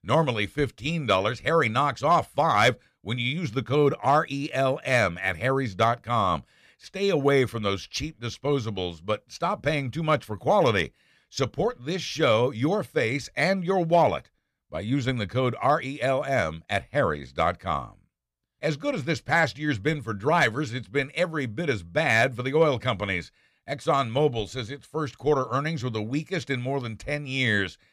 Normally $15, Harry knocks off 5 when you use the code RELM at Harry's.com. Stay away from those cheap disposables, but stop paying too much for quality. Support this show, your face, and your wallet by using the code RELM at Harry's.com. As good as this past year's been for drivers, it's been every bit as bad for the oil companies. ExxonMobil says its first quarter earnings were the weakest in more than 10 years.